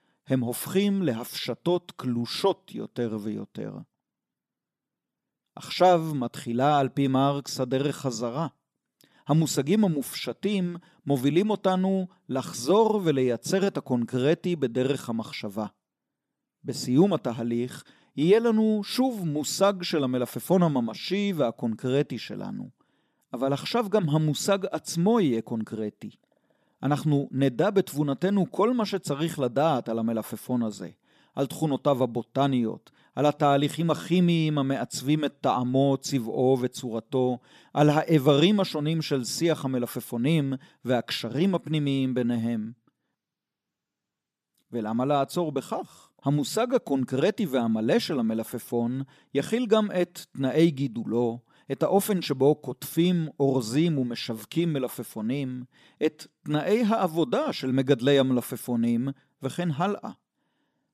הם הופכים להפשטות קלושות יותר ויותר. עכשיו מתחילה על פי מרקס הדרך חזרה. המושגים המופשטים מובילים אותנו לחזור ולייצר את הקונקרטי בדרך המחשבה. בסיום התהליך יהיה לנו שוב מושג של המלפפון הממשי והקונקרטי שלנו, אבל עכשיו גם המושג עצמו יהיה קונקרטי. אנחנו נדע בתבונתנו כל מה שצריך לדעת על המלפפון הזה, על תכונותיו הבוטניות, על התהליכים הכימיים המעצבים את טעמו, צבעו וצורתו, על האיברים השונים של שיח המלפפונים והקשרים הפנימיים ביניהם. ולמה לעצור בכך? המושג הקונקרטי והמלא של המלפפון יכיל גם את תנאי גידולו. את האופן שבו קוטפים, אורזים ומשווקים מלפפונים, את תנאי העבודה של מגדלי המלפפונים, וכן הלאה.